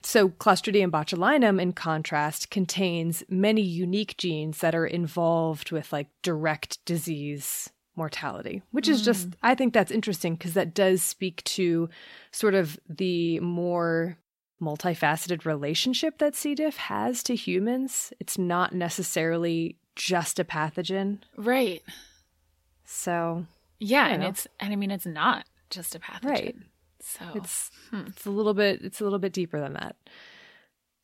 So, Clostridium botulinum, in contrast, contains many unique genes that are involved with like direct disease mortality. Which is mm. just, I think that's interesting because that does speak to sort of the more multifaceted relationship that C. Diff has to humans. It's not necessarily just a pathogen, right? So, yeah, and know. it's, and I mean, it's not just a path right so it's hmm. it's a little bit it's a little bit deeper than that